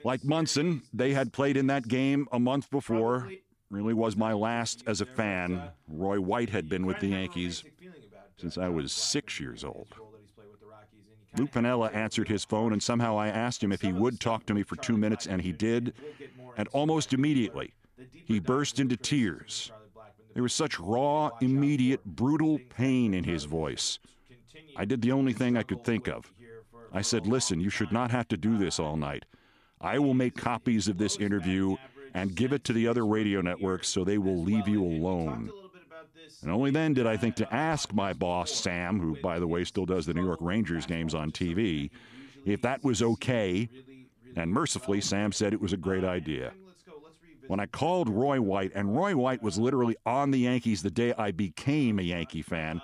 Like Munson, they had played in that game a month before. Really was my last as a fan. Roy White had been with the Yankees since I was six years old. Luke Pinella answered his phone, and somehow I asked him if he would talk to me for two minutes, and he did. And almost immediately, he burst into tears. There was such raw, immediate, brutal pain in his voice. I did the only thing I could think of. I said, Listen, you should not have to do this all night. I will make copies of this interview and give it to the other radio networks so they will leave you alone. And only then did I think to ask my boss, Sam, who, by the way, still does the New York Rangers games on TV, if that was okay. And mercifully, Sam said it was a great idea. When I called Roy White, and Roy White was literally on the Yankees the day I became a Yankee fan,